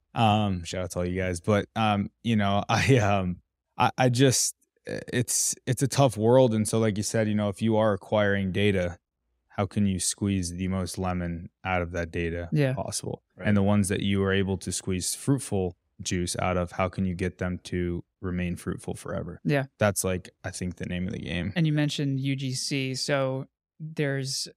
Um, shout out to all you guys. But, um, you know, I, um, I, I just, it's it's a tough world and so like you said you know if you are acquiring data how can you squeeze the most lemon out of that data yeah. possible right. and the ones that you are able to squeeze fruitful juice out of how can you get them to remain fruitful forever yeah that's like i think the name of the game and you mentioned ugc so there's